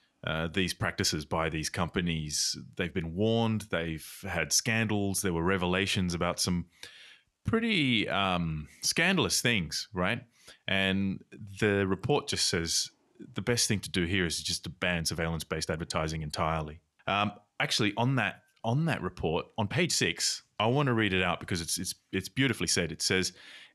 these practices by these companies. They've been warned. They've had scandals. There were revelations about some pretty um, scandalous things. Right. And the report just says the best thing to do here is just to ban surveillance based advertising entirely. Um, actually, on that, on that report, on page six, I want to read it out because it's, it's, it's beautifully said. It says